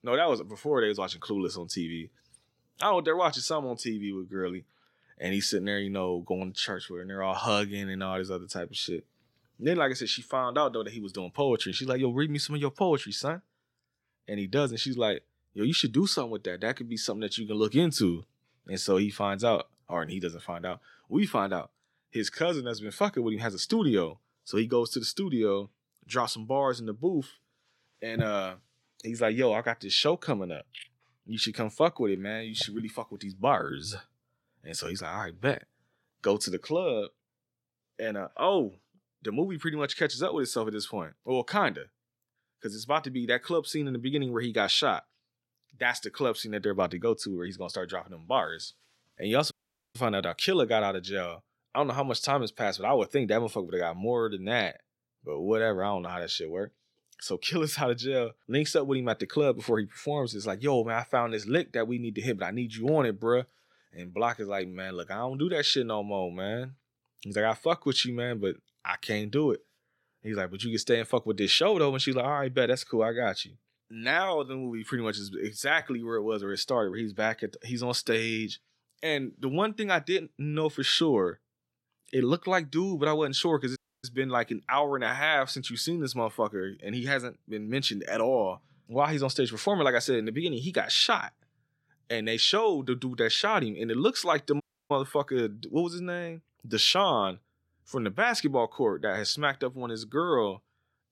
no, that was before they was watching clueless on TV. I Oh, they're watching some on TV with Girly. And he's sitting there, you know, going to church with her and they're all hugging and all this other type of shit. And then like I said, she found out though that he was doing poetry. She's like, yo, read me some of your poetry, son. And he does, and she's like, yo, you should do something with that. That could be something that you can look into. And so he finds out, or he doesn't find out. We find out his cousin has been fucking with him, has a studio. So he goes to the studio, drops some bars in the booth, and uh he's like, yo, I got this show coming up. You should come fuck with it, man. You should really fuck with these bars. And so he's like, all right, bet. Go to the club. And, uh, oh, the movie pretty much catches up with itself at this point. Well, kind of. Because it's about to be that club scene in the beginning where he got shot. That's the club scene that they're about to go to where he's going to start dropping them bars. And you also find out that Killer got out of jail. I don't know how much time has passed, but I would think that motherfucker would have got more than that. But whatever, I don't know how that shit worked. So Killer's out of jail, links up with him at the club before he performs. It's like, yo, man, I found this lick that we need to hit, but I need you on it, bruh. And Block is like, man, look, I don't do that shit no more, man. He's like, I fuck with you, man, but I can't do it. He's like, but you can stay and fuck with this show, though. And she's like, all right, bet. That's cool. I got you. Now, the movie pretty much is exactly where it was, where it started, where he's back at, the, he's on stage. And the one thing I didn't know for sure, it looked like dude, but I wasn't sure because it's been like an hour and a half since you've seen this motherfucker and he hasn't been mentioned at all. While he's on stage performing, like I said in the beginning, he got shot. And they showed the dude that shot him. And it looks like the motherfucker, what was his name? Deshaun from the basketball court that has smacked up on his girl.